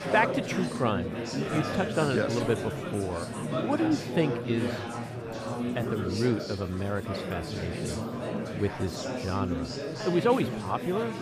Back to true crime. You touched on it a little bit before. What do you think is at the root of America's fascination with this genre? It was always popular,